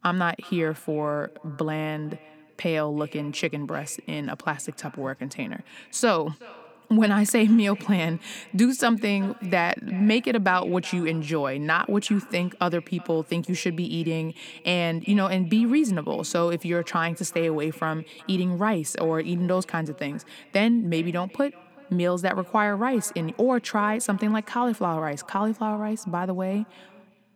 i'm not here for bland pale looking chicken breasts in a plastic tupperware container so when i say meal plan do something that make it about what you enjoy not what you think other people think you should be eating and you know and be reasonable so if you're trying to stay away from eating rice or eating those kinds of things then maybe don't put meals that require rice in or try something like cauliflower rice cauliflower rice by the way